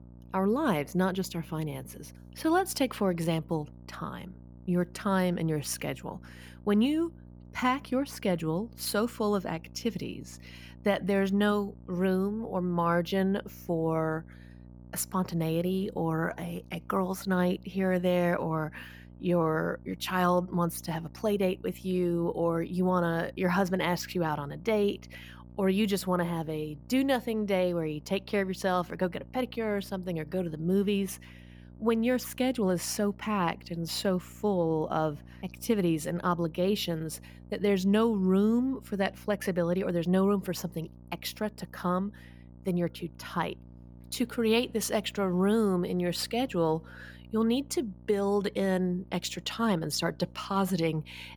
Our lives, not just our finances. So let's take, for example, time, your time and your schedule. When you pack your schedule so full of activities that there's no room or margin for a spontaneity or a, a girls' night here or there, or your your child wants to have a play date with you, or you wanna your husband asks you out on a date. Or you just want to have a do nothing day where you take care of yourself or go get a pedicure or something or go to the movies. When your schedule is so packed and so full of activities and obligations that there's no room for that flexibility or there's no room for something extra to come, then you're too tight. To create this extra room in your schedule, you'll need to build in extra time and start depositing